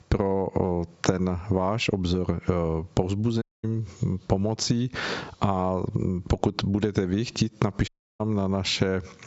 pro ten váš obzor povzbuzením, pomocí a pokud budete vy chtít, napište nám na naše